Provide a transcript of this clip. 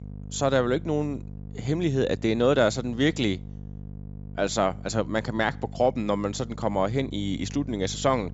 så er der vel ikke nogen hemmelighed, at det er noget, der er sådan virkelig... Altså, altså man kan mærke på kroppen, når man sådan kommer hen i, i slutningen af sæsonen.